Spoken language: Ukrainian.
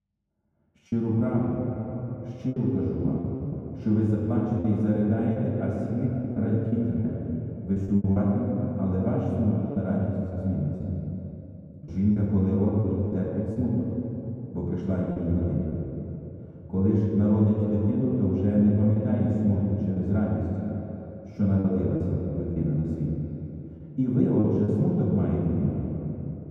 Щиру правду, щиру кажу вам, що ви заплачете і заридаєте, а світ радітиме, ви сумуватимете, але ваш смуток на радість зміниться. Жінка, коли родить, терпить смуток, бо прийшла її година. Коли ж народить дитину, то вже не пам'ятає смутку через радість. Що народилася людина на світ, і ви, отже, смуток маєте нині,